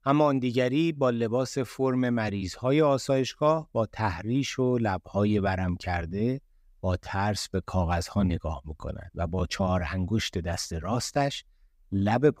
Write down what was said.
اما آن دیگری با لباس فرم مریض های آسایشگاه با تحریش و لبهای ورم کرده با ترس به کاغذ ها نگاه میکند و با چهار انگشت دست راستش لب